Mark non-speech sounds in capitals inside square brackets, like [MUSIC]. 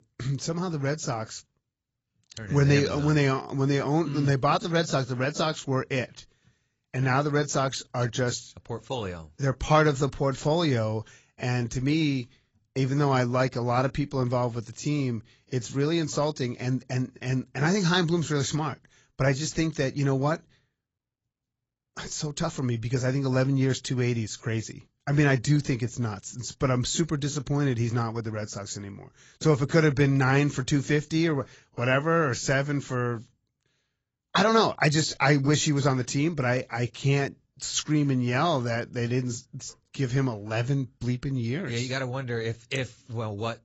[CLEARS THROAT] somehow the Red Sox, when they, when they when they when they own when they bought the Red Sox, the Red Sox were it. And now the Red Sox are just a portfolio. They're part of the portfolio, and to me, even though I like a lot of people involved with the team, it's really insulting. And and and, and I think Heinblum's Bloom's really smart, but I just think that you know what? It's so tough for me because I think eleven years two eighty is crazy. I mean, I do think it's nuts, but I'm super disappointed he's not with the Red Sox anymore. So if it could have been nine for two fifty or whatever or seven for. I don't know. I just I wish he was on the team, but I I can't scream and yell that they didn't give him eleven bleeping years. Yeah, you got to wonder if if well what